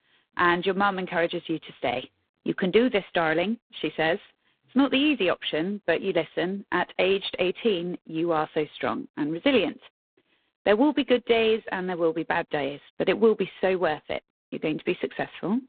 And your mum encourages you to stay. "You can do this, darling," she says. It's not the easy option, but you listen. At aged 18, you are so strong and resilient. There will be good days and there will be bad days, but it will be so worth it. You're going to be successful